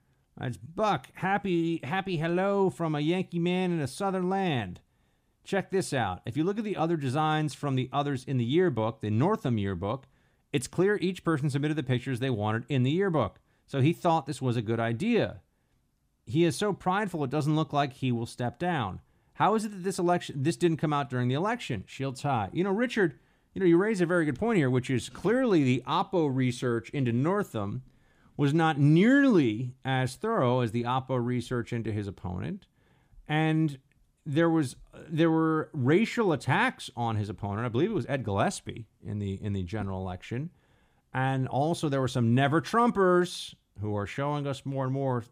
that's Buck. Happy, happy hello from a Yankee man in a southern land. Check this out. If you look at the other designs from the others in the yearbook, the Northam yearbook, it's clear each person submitted the pictures they wanted in the yearbook. So he thought this was a good idea. He is so prideful it doesn't look like he will step down. How is it that this election this didn't come out during the election? Shields high. You know, Richard, you know you raise a very good point here, which is clearly the opPO research into Northam was not nearly as thorough as the opPO research into his opponent. and there was there were racial attacks on his opponent. I believe it was Ed Gillespie in the in the general election. And also there were some never trumpers who are showing us more and more,